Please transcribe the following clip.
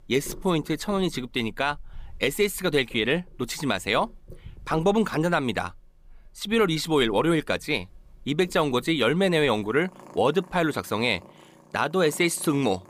예스포인트 1000원이 지급되니까 에세이스가 될 기회를 놓치지 마세요. 방법은 간단합니다. 11월 25일 월요일까지 200자 원고지 열매내외 연구를 워드 파일로 작성해 나도 ss2